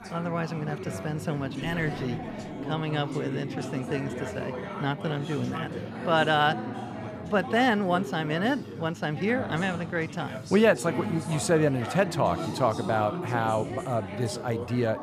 otherwise I'm gonna have to spend so much energy coming up with interesting things to say. Not that I'm doing that. But uh, but then, once I'm in it, once I'm here, I'm having a great time. Well, yeah, it's like what you, you said in your TED talk. You talk about how uh, this idea,